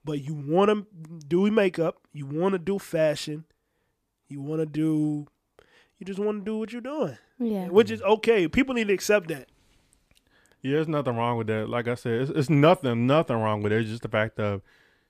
But you want to do makeup. You want to do fashion. You want to do. You just want to do what you're doing. Yeah. Which is okay. People need to accept that. Yeah, there's nothing wrong with that. Like I said, it's, it's nothing. Nothing wrong with it. It's just the fact that